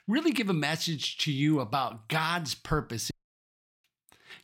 really give a message to you about God's purpose